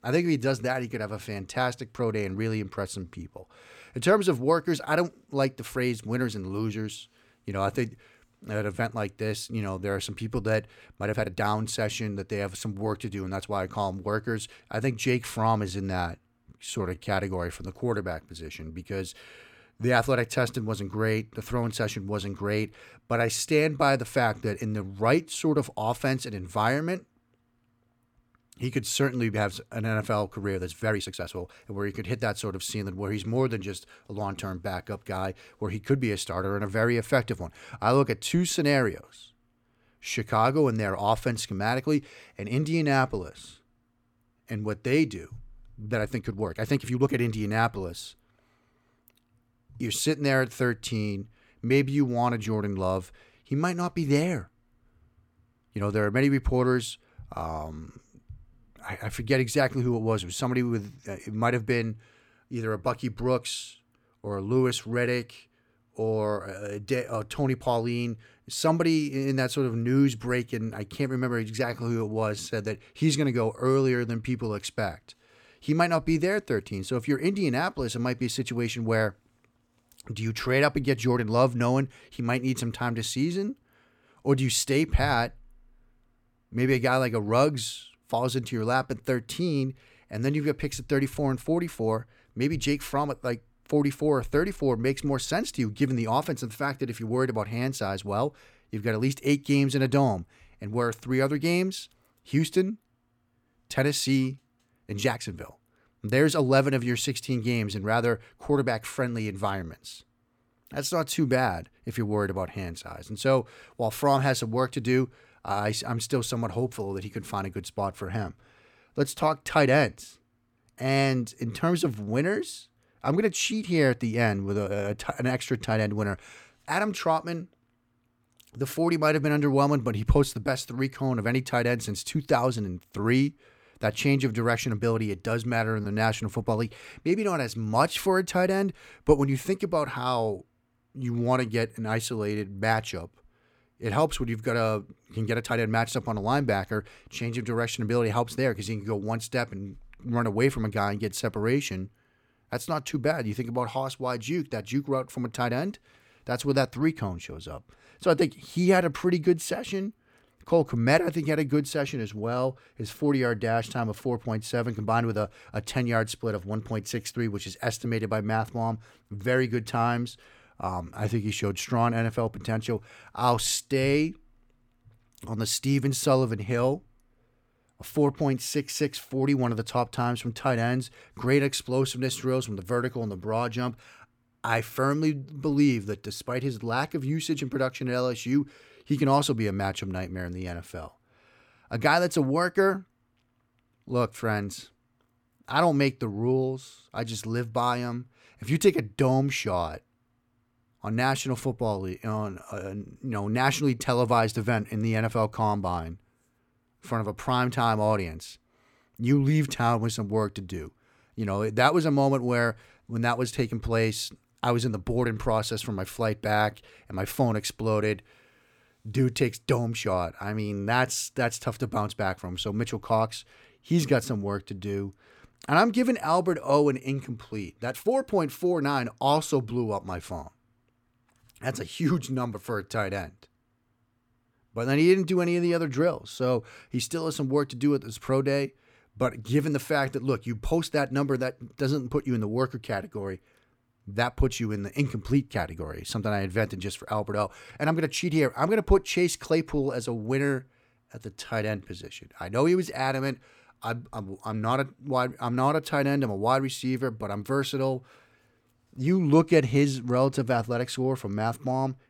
I think if he does that, he could have a fantastic pro day and really impress some people. In terms of workers, I don't like the phrase winners and losers. You know, I think. At an event like this, you know, there are some people that might have had a down session that they have some work to do, and that's why I call them workers. I think Jake Fromm is in that sort of category from the quarterback position because the athletic testing wasn't great, the throwing session wasn't great. But I stand by the fact that in the right sort of offense and environment, He could certainly have an NFL career that's very successful and where he could hit that sort of ceiling where he's more than just a long term backup guy, where he could be a starter and a very effective one. I look at two scenarios Chicago and their offense schematically, and Indianapolis and what they do that I think could work. I think if you look at Indianapolis, you're sitting there at 13. Maybe you want a Jordan Love. He might not be there. You know, there are many reporters. Um, I, I forget exactly who it was. It was somebody with, uh, it might have been either a Bucky Brooks or a Lewis Reddick or a, De, a Tony Pauline. Somebody in that sort of news break, and I can't remember exactly who it was, said that he's going to go earlier than people expect. He might not be there at 13. So if you're Indianapolis, it might be a situation where do you trade up and get Jordan Love knowing he might need some time to season? Or do you stay pat? maybe a guy like a rugs falls into your lap at 13 and then you've got picks at 34 and 44 maybe jake fromm at like 44 or 34 makes more sense to you given the offense and the fact that if you're worried about hand size well you've got at least eight games in a dome and where are three other games houston tennessee and jacksonville there's 11 of your 16 games in rather quarterback friendly environments that's not too bad if you're worried about hand size and so while fromm has some work to do I, I'm still somewhat hopeful that he could find a good spot for him. Let's talk tight ends. And in terms of winners, I'm going to cheat here at the end with a, a t- an extra tight end winner. Adam Trotman, the 40 might have been underwhelming, but he posts the best three-cone of any tight end since 2003. That change of direction ability, it does matter in the National Football League. Maybe not as much for a tight end, but when you think about how you want to get an isolated matchup, it helps when you've got a you can get a tight end matched up on a linebacker. Change of direction ability helps there, because you can go one step and run away from a guy and get separation. That's not too bad. You think about Haas wide juke, that juke route from a tight end, that's where that three cone shows up. So I think he had a pretty good session. Cole Komet, I think, he had a good session as well. His 40-yard dash time of 4.7 combined with a, a 10-yard split of 1.63, which is estimated by Math Mom. very good times. Um, I think he showed strong NFL potential. I'll stay on the Steven Sullivan Hill, a 4.6640, one of the top times from tight ends. Great explosiveness drills from the vertical and the broad jump. I firmly believe that despite his lack of usage and production at LSU, he can also be a matchup nightmare in the NFL. A guy that's a worker, look, friends, I don't make the rules, I just live by them. If you take a dome shot, on National football League, on a you know nationally televised event in the NFL combine in front of a primetime audience you leave town with some work to do you know that was a moment where when that was taking place, I was in the boarding process for my flight back and my phone exploded. Dude takes dome shot. I mean that's that's tough to bounce back from. so Mitchell Cox, he's got some work to do and I'm giving Albert Owen incomplete. That 4.49 also blew up my phone. That's a huge number for a tight end, but then he didn't do any of the other drills, so he still has some work to do with his pro day. But given the fact that, look, you post that number, that doesn't put you in the worker category, that puts you in the incomplete category. Something I invented just for Albert o. And I'm going to cheat here. I'm going to put Chase Claypool as a winner at the tight end position. I know he was adamant. I'm, I'm, I'm not a wide, I'm not a tight end. I'm a wide receiver, but I'm versatile. You look at his relative athletic score from Math Bomb,